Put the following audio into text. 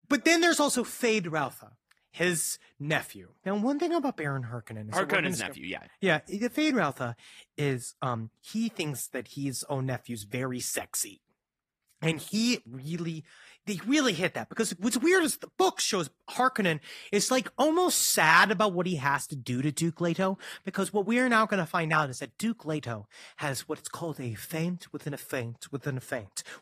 But then there's also Fade Ralph. His nephew. Now, one thing about Baron Harkonnen. Harkonnen's nephew, yeah. Yeah, the Fade Raltha is um he thinks that his own nephew's very sexy. And he really they really hit that because what's weird is the book shows Harkonnen is like almost sad about what he has to do to Duke Leto. Because what we're now gonna find out is that Duke Leto has what's called a feint within a faint within a faint,